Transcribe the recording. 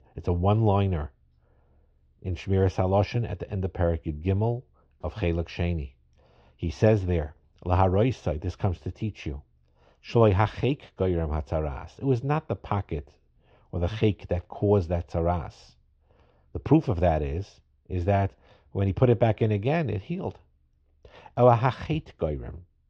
it's a one-liner, in Shemira Saloshin, at the end of Parakid Gimel, of Chalak mm-hmm. Shani. He says there, mm-hmm. this comes to teach you, it was not the pocket, or the cheik that caused that taras. The proof of that is, is that when he put it back in again, it healed.